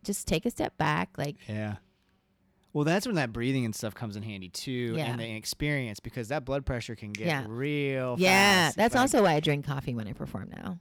just take a step back. Like Yeah. Well, that's when that breathing and stuff comes in handy too. Yeah. And the experience, because that blood pressure can get yeah. real yeah. fast. Yeah. That's like, also why I drink coffee when I perform now.